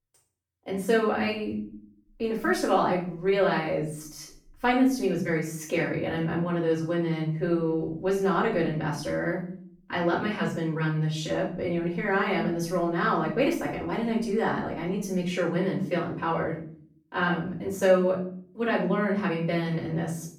and so i you know first of all i realized finance to me was very scary and I'm, I'm one of those women who was not a good investor i let my husband run the ship and you know and here i am in this role now like wait a second why did i do that like i need to make sure women feel empowered um, and so what i've learned having been in this